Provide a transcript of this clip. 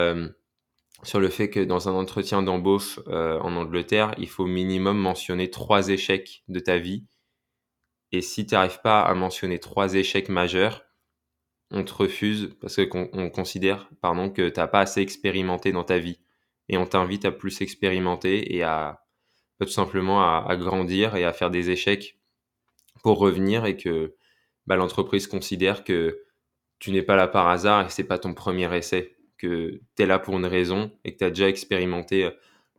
sur le fait que dans un entretien d'embauche euh, en Angleterre, il faut au minimum mentionner trois échecs de ta vie. Et si tu n'arrives pas à mentionner trois échecs majeurs, on te refuse, parce qu'on considère pardon, que tu n'as pas assez expérimenté dans ta vie. Et on t'invite à plus expérimenter et à. Tout simplement à grandir et à faire des échecs pour revenir et que bah, l'entreprise considère que tu n'es pas là par hasard et que c'est pas ton premier essai, que tu es là pour une raison et que tu as déjà expérimenté